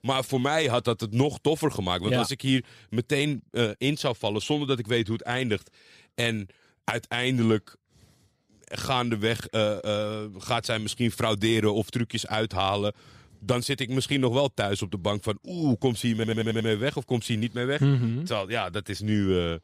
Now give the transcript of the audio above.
Maar voor mij had dat het nog toffer gemaakt. Want ja. als ik hier meteen uh, in zou vallen zonder dat ik weet hoe het eindigt. En uiteindelijk gaandeweg uh, uh, gaat zij misschien frauderen of trucjes uithalen. Dan zit ik misschien nog wel thuis op de bank van. Oeh, komt ze hiermee weg of komt ze hier niet mee weg? Mm-hmm. Terwijl, ja, dat is nu.